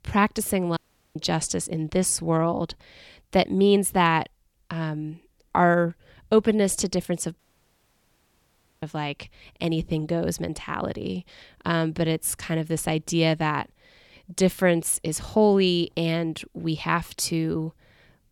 practicing love and justice in this world that means that um, our openness to difference of belief of like anything goes mentality um, but it's kind of this idea that difference is holy and we have to